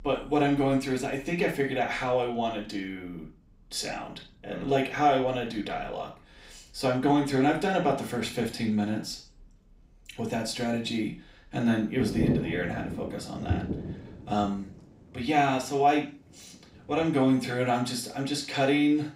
But what I'm going through is, I think I figured out how I want to do sound, and mm-hmm. like how I want to do dialogue. So I'm going through, and I've done about the first 15 minutes with that strategy, and then it was the end of the year, and I had to focus on that. Um, but yeah, so I, what I'm going through, and I'm just, I'm just cutting